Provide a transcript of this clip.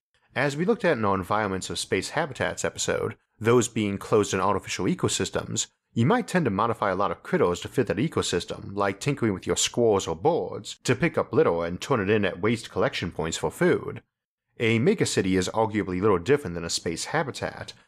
As we looked at in our Environments of Space Habitats episode, those being closed in artificial ecosystems, you might tend to modify a lot of critters to fit that ecosystem, like tinkering with your squirrels or boards, to pick up litter and turn it in at waste collection points for food. A megacity is arguably little different than a space habitat,